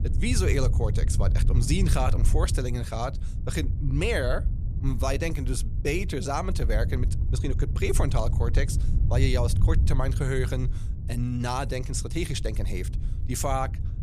het visuele cortex, wat echt om zien gaat, om voorstellingen gaat, begint meer, wij denken dus beter samen te werken met misschien ook het prefrontale cortex, waar je juist kortetermijngeheugen en nadenken, strategisch denken heeft. Die vaak